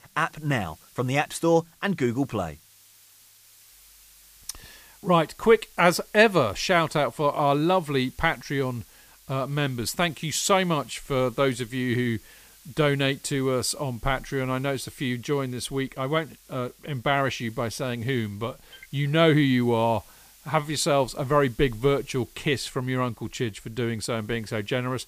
app now from the App Store and Google Play. Right, quick as ever shout out for our lovely Patreon. Uh, Members, thank you so much for those of you who donate to us on Patreon. I noticed a few joined this week. I won't uh, embarrass you by saying whom, but you know who you are. Have yourselves a very big virtual kiss from your Uncle Chidge for doing so and being so generous.